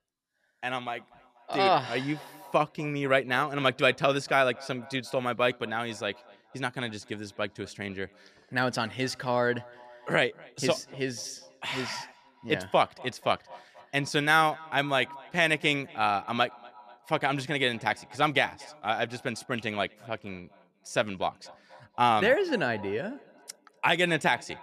and I'm like, dude, oh. are you fucking me right now? And I'm like, do I tell this guy like some dude stole my bike? But now he's like, he's not gonna just give this bike to a stranger. Now it's on his card, right? His, so his his it's yeah. fucked. It's fucked. And so now I'm like panicking. Uh, I'm like. Fuck! I'm just gonna get in a taxi because I'm gassed. I- I've just been sprinting like fucking seven blocks. Um, there is an idea. I get in a taxi.